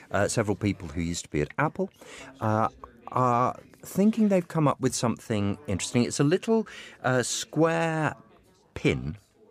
uh, several people who used to be at Apple, uh, are thinking they've come up with something interesting. It's a little uh, square pin.